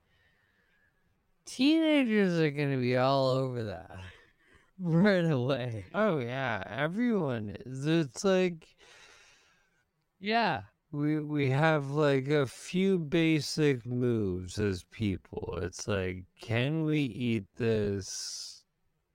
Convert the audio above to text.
teenagers are gonna be all over that right away oh yeah everyone is it's like yeah we, we have like a few basic moves as people it's like can we eat this